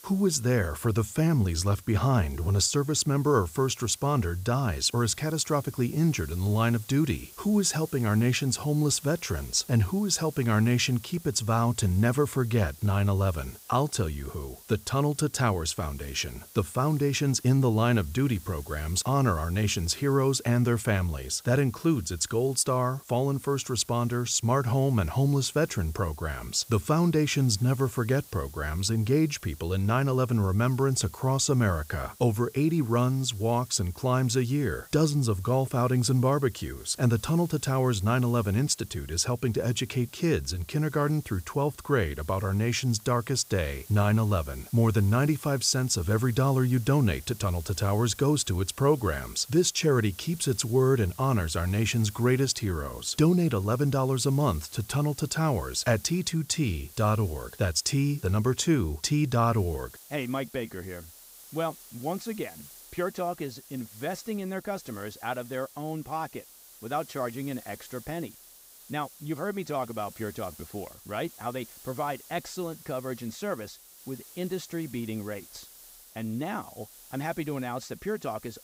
Who is there for the families left behind when a service member or first responder dies or is catastrophically injured in the line of duty? Who is helping our nation's homeless veterans? And who is helping our nation keep its vow to never forget 9 11? I'll tell you who. The Tunnel to Towers Foundation. The foundation's in the line of duty programs honor our nation's heroes and their families. That includes its Gold Star, Fallen First Responder, Smart Home, and Homeless Veteran programs. The foundation's Never Forget programs engage people in 9 11 Remembrance Across America. Over 80 runs, walks, and climbs a year. Dozens of golf outings and barbecues. And the Tunnel to Towers 9 11 Institute is helping to educate kids in kindergarten through 12th grade about our nation's darkest day, 9 11. More than 95 cents of every dollar you donate to Tunnel to Towers goes to its programs. This charity keeps its word and honors our nation's greatest heroes. Donate $11 a month to Tunnel to Towers at t2t.org. That's T, the number two, T.org hey mike baker here well once again pure talk is investing in their customers out of their own pocket without charging an extra penny now you've heard me talk about pure talk before right how they provide excellent coverage and service with industry beating rates and now i'm happy to announce that PureTalk is